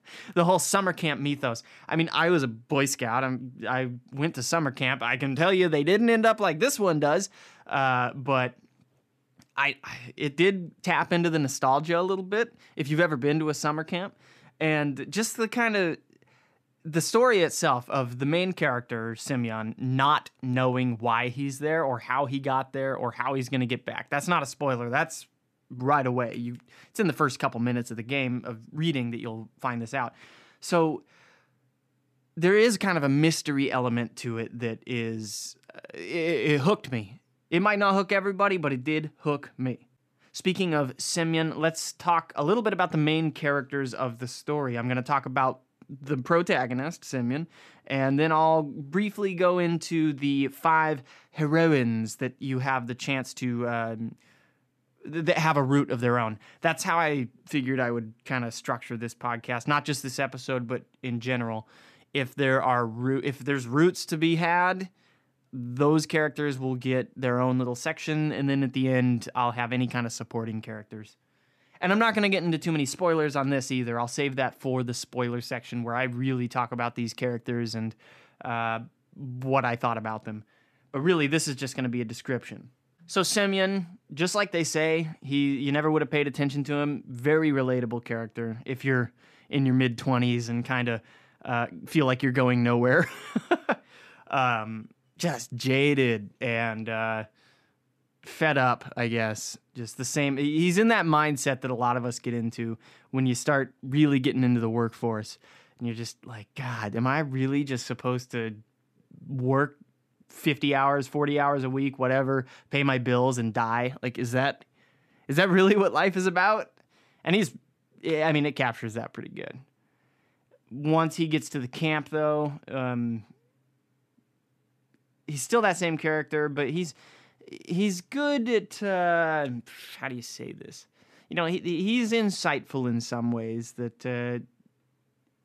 the whole summer camp mythos. I mean, I was a Boy Scout. I'm, I went to summer camp. I can tell you, they didn't end up like this one does. Uh, but I, I, it did tap into the nostalgia a little bit. If you've ever been to a summer camp, and just the kind of. The story itself of the main character, Simeon, not knowing why he's there or how he got there or how he's going to get back. That's not a spoiler. That's right away. You, It's in the first couple minutes of the game of reading that you'll find this out. So there is kind of a mystery element to it that is. Uh, it, it hooked me. It might not hook everybody, but it did hook me. Speaking of Simeon, let's talk a little bit about the main characters of the story. I'm going to talk about. The protagonist, Simeon, and then I'll briefly go into the five heroines that you have the chance to uh, th- that have a root of their own. That's how I figured I would kind of structure this podcast—not just this episode, but in general. If there are ro- if there's roots to be had, those characters will get their own little section, and then at the end, I'll have any kind of supporting characters. And I'm not going to get into too many spoilers on this either. I'll save that for the spoiler section where I really talk about these characters and uh what I thought about them. But really, this is just going to be a description. So Simeon, just like they say, he you never would have paid attention to him, very relatable character if you're in your mid 20s and kind of uh feel like you're going nowhere. um just jaded and uh Fed up, I guess. Just the same, he's in that mindset that a lot of us get into when you start really getting into the workforce, and you're just like, "God, am I really just supposed to work fifty hours, forty hours a week, whatever, pay my bills, and die? Like, is that is that really what life is about?" And he's, I mean, it captures that pretty good. Once he gets to the camp, though, um, he's still that same character, but he's he's good at uh, how do you say this you know he, he's insightful in some ways that